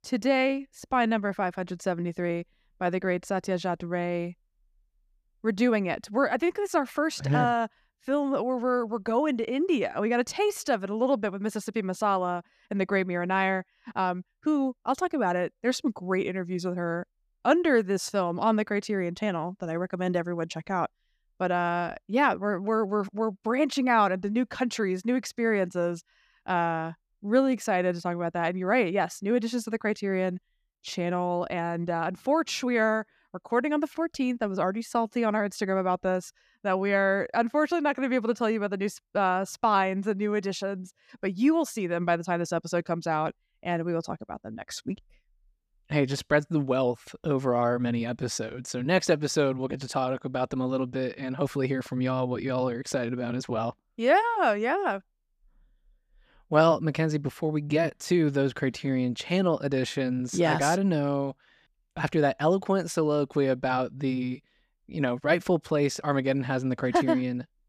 today. Spy number 573 by the great Satya Ray. We're doing it. We're, I think this is our first. Film, where we're going to India. We got a taste of it a little bit with Mississippi Masala and the great Mira Nair, um, who I'll talk about it. There's some great interviews with her under this film on the Criterion Channel that I recommend everyone check out. But uh, yeah, we're, we're we're we're branching out into the new countries, new experiences. Uh, really excited to talk about that. And you're right, yes, new additions to the Criterion Channel. And uh, unfortunately, we are Recording on the fourteenth. I was already salty on our Instagram about this. That we are unfortunately not going to be able to tell you about the new uh, spines, and new editions, but you will see them by the time this episode comes out, and we will talk about them next week. Hey, just spread the wealth over our many episodes. So next episode, we'll get to talk about them a little bit, and hopefully, hear from y'all what y'all are excited about as well. Yeah, yeah. Well, Mackenzie, before we get to those Criterion Channel editions, yes. I got to know. After that eloquent soliloquy about the, you know, rightful place Armageddon has in the Criterion